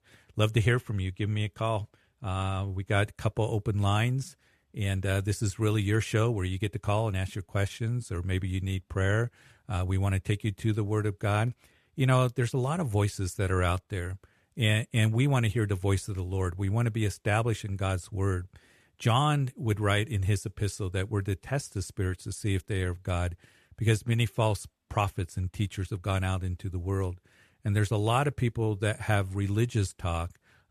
Love to hear from you. Give me a call. Uh, we got a couple open lines, and uh, this is really your show where you get to call and ask your questions, or maybe you need prayer. Uh, we want to take you to the Word of God. You know, there's a lot of voices that are out there, and, and we want to hear the voice of the Lord. We want to be established in God's Word. John would write in his epistle that we're to test the spirits to see if they are of God, because many false prophets and teachers have gone out into the world, and there's a lot of people that have religious talk.